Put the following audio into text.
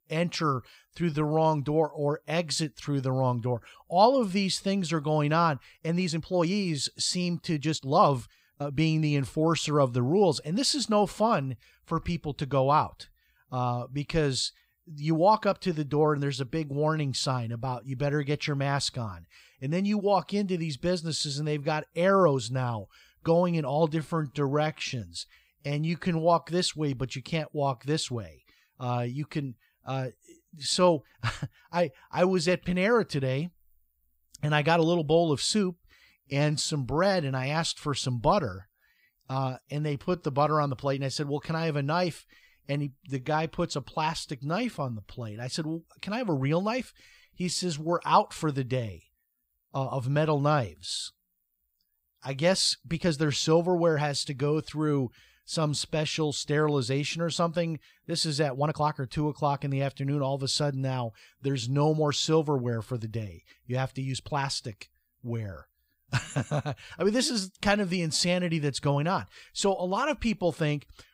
enter through the wrong door or exit through the wrong door, all of these things are going on. And these employees seem to just love uh, being the enforcer of the rules. And this is no fun for people to go out uh, because you walk up to the door and there's a big warning sign about you better get your mask on. And then you walk into these businesses and they've got arrows now going in all different directions. And you can walk this way, but you can't walk this way. Uh, you can. Uh, so, I I was at Panera today, and I got a little bowl of soup, and some bread, and I asked for some butter, uh, and they put the butter on the plate. And I said, "Well, can I have a knife?" And he, the guy puts a plastic knife on the plate. I said, "Well, can I have a real knife?" He says, "We're out for the day uh, of metal knives." I guess because their silverware has to go through some special sterilization or something this is at one o'clock or two o'clock in the afternoon all of a sudden now there's no more silverware for the day you have to use plastic ware i mean this is kind of the insanity that's going on so a lot of people think